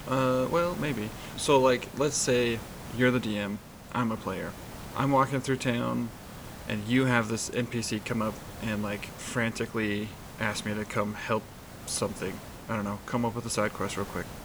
well, maybe. So, like, let's say you're the DM. I'm a player. I'm walking through town, and you have this NPC come up and like frantically ask me to come help something. I don't know. Come up with a side quest real quick.